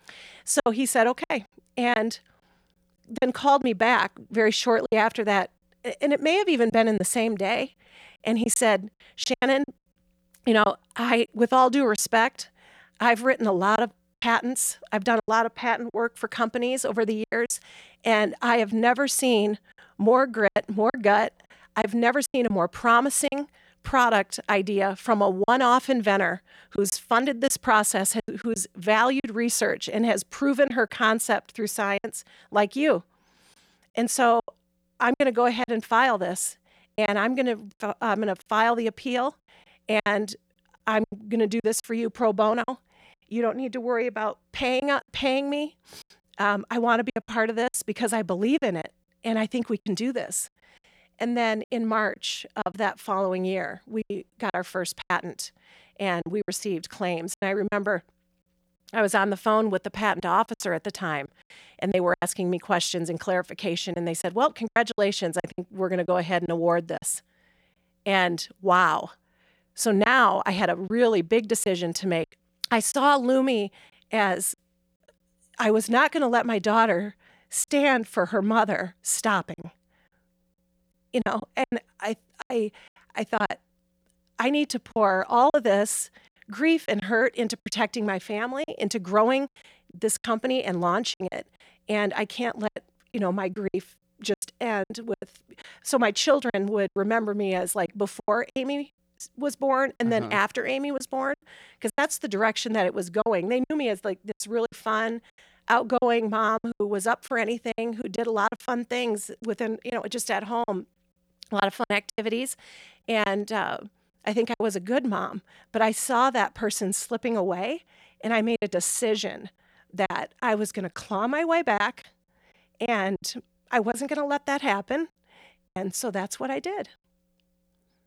So, he said, Okay. And then called me back very shortly after that. And it may have even been in the same day. And he said, Shannon, you know, I, with all due respect, I've written a lot of patents. I've done a lot of patent work for companies over the years. And I have never seen more grit, more gut. I've never seen a more promising product idea from a one off inventor who's funded this process, who's valued research, and has proven her concept through science like you. And so I'm going to go ahead and file this, and I'm going I'm to file the appeal, and I'm going to do this for you pro bono. You don't need to worry about paying, paying me. Um, I want to be a part of this because I believe in it, and I think we can do this. And then in March of that following year, we got our first patent and we received claims. And I remember I was on the phone with the patent officer at the time and they were asking me questions and clarification. And they said, Well, congratulations, I think we're going to go ahead and award this. And wow. So now I had a really big decision to make. I saw Lumi as I was not going to let my daughter stand for her mother stopping. You know, and I, I I thought, I need to pour all of this grief and hurt into protecting my family, into growing this company and launching it. And I can't let, you know, my grief just end with so my children would remember me as like before Amy was born and uh-huh. then after Amy was born, because that's the direction that it was going. They knew me as like this really fun, outgoing mom who was up for anything, who did a lot of fun things within, you know, just at home a lot of fun activities and uh, i think i was a good mom but i saw that person slipping away and i made a decision that i was going to claw my way back and i wasn't going to let that happen and so that's what i did